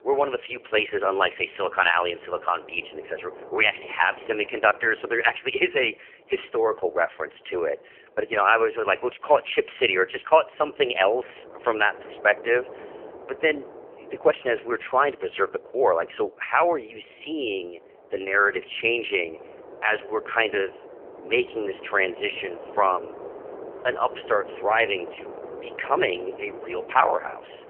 We're one of the few places unlike say Silicon Alley and Silicon Beach and et cetera, where we actually have semiconductors. So there actually is a historical reference to it. But you know, I was like, well, just call it Chip City or just call it something else from that perspective. But then the question is, we're trying to preserve the core. Like, so how are you seeing the narrative changing as we're kind of making this transition from an upstart thriving to becoming a real powerhouse?